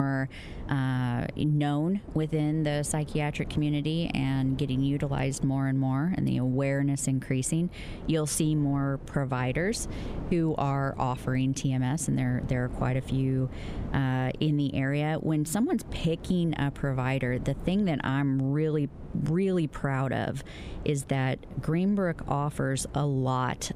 uh, known within the psychiatric community and getting utilized more and more, and the awareness increasing, you'll see more providers. Who are offering TMS, and there there are quite a few uh, in the area. When someone's picking a provider, the thing that I'm really really proud of is that Greenbrook offers a lot